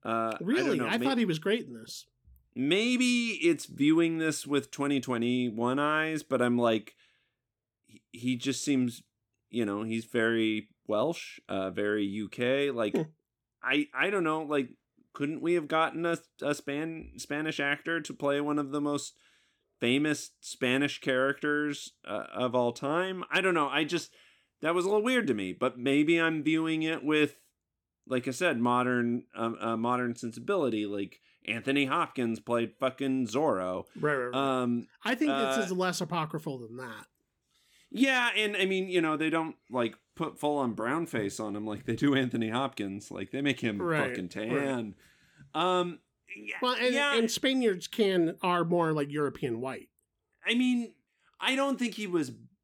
really i, know, maybe, I thought he was great in this maybe it's viewing this with 2021 eyes but i'm like he, he just seems you know he's very welsh uh very uk like i i don't know like couldn't we have gotten a, a span, Spanish actor to play one of the most famous Spanish characters uh, of all time? I don't know. I just. That was a little weird to me, but maybe I'm viewing it with, like I said, modern, uh, uh, modern sensibility. Like Anthony Hopkins played fucking Zorro. Right, right, right. Um, I think this uh, is less apocryphal than that. Yeah, and I mean, you know, they don't like put full-on brown face on him like they do anthony hopkins like they make him right. fucking tan right. um yeah, well, and, yeah and spaniards can are more like european white i mean i don't think he was